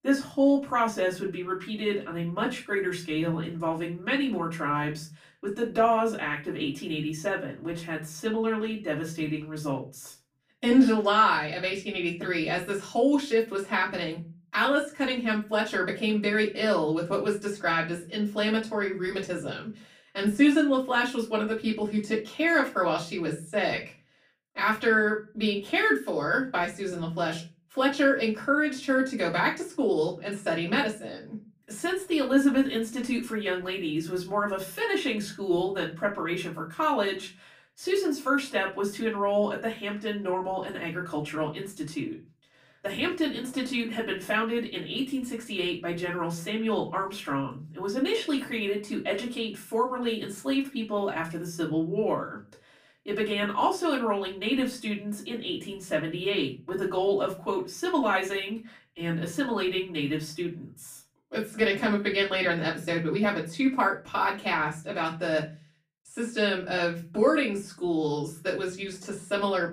This whole process would be repeated on a much greater scale, involving many more tribes, with the Dawes Act of 1887, which had similarly devastating results. In July of 1883, as this whole shift was happening, Alice Cunningham Fletcher became very ill with what was described as inflammatory rheumatism. And Susan LaFleche was one of the people who took care of her while she was sick. After being cared for by Susan LaFleche, Fletcher encouraged her to go back to school and study medicine. Since the Elizabeth Institute for Young Ladies was more of a finishing school than preparation for college, Susan's first step was to enroll at the Hampton Normal and Agricultural Institute the hampton institute had been founded in 1868 by general samuel armstrong it was initially created to educate formerly enslaved people after the civil war it began also enrolling native students in 1878 with a goal of quote civilizing and assimilating native students it's going to come up again later in the episode but we have a two-part podcast about the system of boarding schools that was used to similar